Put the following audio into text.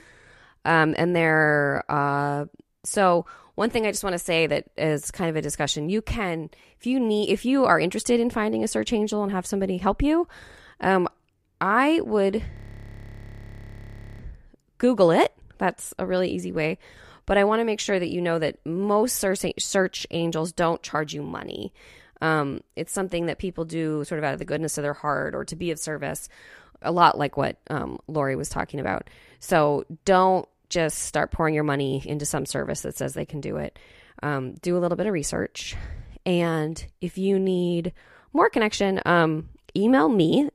and they're uh, so. One thing I just want to say that is kind of a discussion: you can, if you need, if you are interested in finding a search angel and have somebody help you, um, I would Google it. That's a really easy way. But I want to make sure that you know that most search angels don't charge you money. Um, it's something that people do sort of out of the goodness of their heart or to be of service, a lot like what um, Lori was talking about. So don't just start pouring your money into some service that says they can do it. Um, do a little bit of research. And if you need more connection, um, email me,